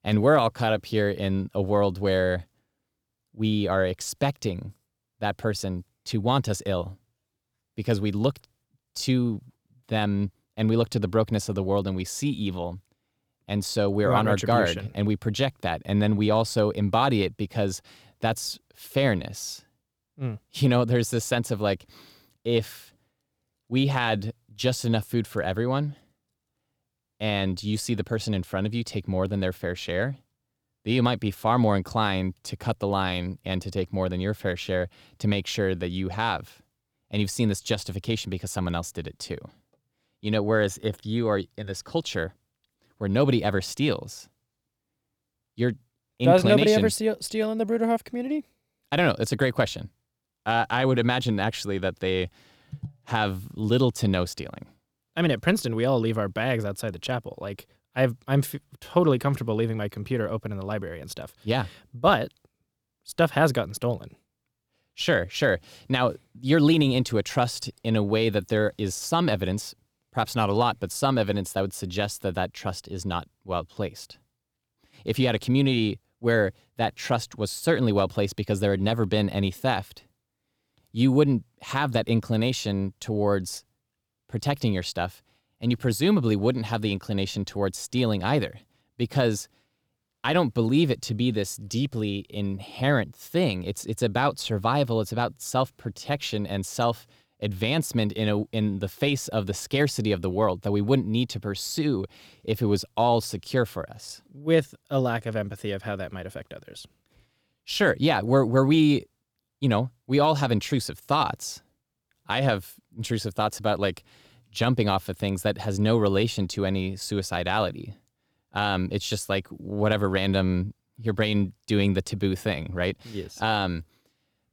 And we're all caught up here in a world where we are expecting that person to want us ill because we look to them and we look to the brokenness of the world and we see evil and so we are on our guard and we project that and then we also embody it because that's fairness. Mm. You know, there's this sense of like if we had just enough food for everyone and you see the person in front of you take more than their fair share, that you might be far more inclined to cut the line and to take more than your fair share to make sure that you have and you've seen this justification because someone else did it too. You know, whereas if you are in this culture where nobody ever steals. Your Does nobody ever steal, steal in the Bruderhof community? I don't know. It's a great question. Uh, I would imagine actually that they have little to no stealing. I mean, at Princeton, we all leave our bags outside the chapel. Like I've, I'm f- totally comfortable leaving my computer open in the library and stuff. Yeah, but stuff has gotten stolen. Sure, sure. Now you're leaning into a trust in a way that there is some evidence perhaps not a lot but some evidence that would suggest that that trust is not well placed if you had a community where that trust was certainly well placed because there had never been any theft you wouldn't have that inclination towards protecting your stuff and you presumably wouldn't have the inclination towards stealing either because i don't believe it to be this deeply inherent thing it's it's about survival it's about self protection and self advancement in a, in the face of the scarcity of the world that we wouldn't need to pursue if it was all secure for us with a lack of empathy of how that might affect others sure yeah where where we you know we all have intrusive thoughts i have intrusive thoughts about like jumping off of things that has no relation to any suicidality um it's just like whatever random your brain doing the taboo thing right yes um